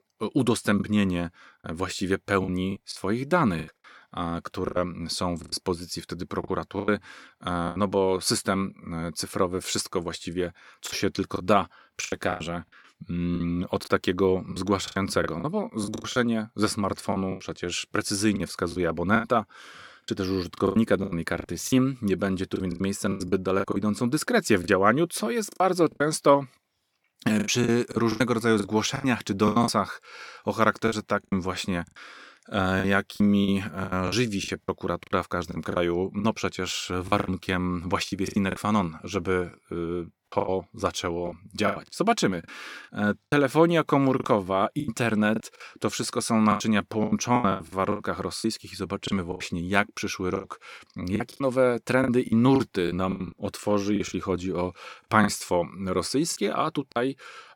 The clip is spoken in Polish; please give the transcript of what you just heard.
udostępnienie właściwie pełni swoich danych. Które są w dyspozycji wtedy prokuratury, no bo system cyfrowy wszystko, właściwie, co się tylko da, przekaże od takiego zgłaszającego. No bo zgłoszenie ze smartfonu przecież precyzyjnie wskazuje abonenta czy też użytkownika danej karty SIM. Nie będzie tu więc miejsca na zbyt daleko idącą dyskrecję w działaniu, co jest bardzo często przy różnego rodzaju zgłoszeniach czy donosach o charakterze takim, właśnie. Jakimi żywi się prokuratura w każdym kraju. No, przecież warunkiem właściwie sine qua non, żeby to zaczęło działać. Zobaczymy. Telefonia komórkowa, internet, to wszystko są naczynia połączone w warunkach rosyjskich, i zobaczymy właśnie, jak przyszły rok, jakie nowe trendy i nurty nam otworzy, jeśli chodzi o państwo rosyjskie. A tutaj